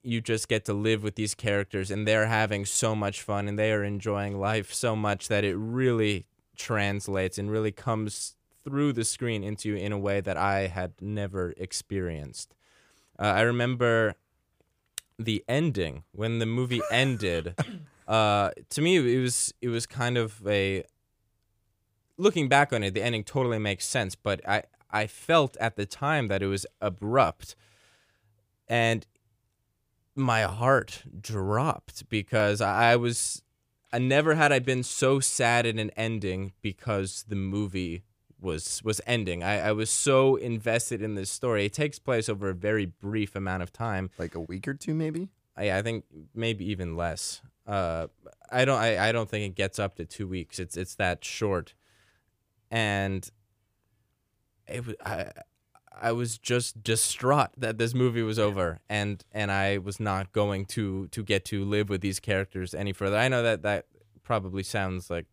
you just get to live with these characters and they're having so much fun and they are enjoying life so much that it really translates and really comes through the screen into you in a way that I had never experienced. Uh, I remember. The ending when the movie ended uh to me it was it was kind of a looking back on it, the ending totally makes sense, but i I felt at the time that it was abrupt and my heart dropped because I, I was I never had I been so sad in an ending because the movie. Was was ending. I, I was so invested in this story. It takes place over a very brief amount of time, like a week or two, maybe. I, I think maybe even less. Uh, I don't. I, I don't think it gets up to two weeks. It's it's that short, and it was, I, I was just distraught that this movie was yeah. over, and, and I was not going to to get to live with these characters any further. I know that that probably sounds